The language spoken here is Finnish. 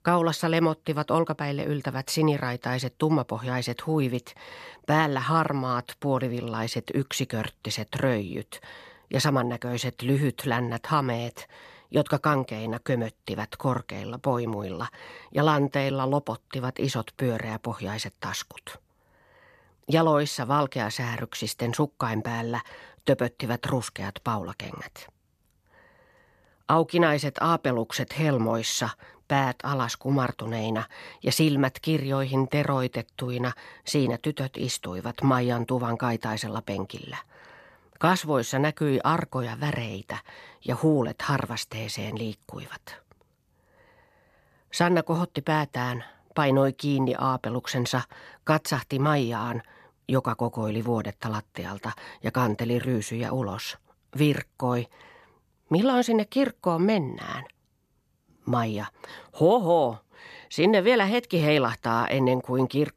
Kaulassa lemottivat olkapäille yltävät siniraitaiset tummapohjaiset huivit, päällä harmaat puolivillaiset yksikörttiset röijyt ja samannäköiset lyhyt lännät hameet, jotka kankeina kömöttivät korkeilla poimuilla ja lanteilla lopottivat isot pyöreäpohjaiset taskut. Jaloissa valkeasääryksisten sukkain päällä töpöttivät ruskeat paulakengät. Aukinaiset aapelukset helmoissa, päät alas kumartuneina ja silmät kirjoihin teroitettuina, siinä tytöt istuivat Maijan tuvan kaitaisella penkillä. Kasvoissa näkyi arkoja väreitä ja huulet harvasteeseen liikkuivat. Sanna kohotti päätään, painoi kiinni aapeluksensa, katsahti Maijaan, joka kokoili vuodetta lattialta ja kanteli ryysyjä ulos, virkkoi, Milloin sinne kirkkoon mennään? Maija, hoho, sinne vielä hetki heilahtaa ennen kuin